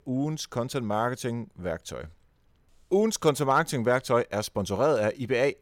ugens content marketing værktøj. Ugens content marketing værktøj er sponsoreret af IBA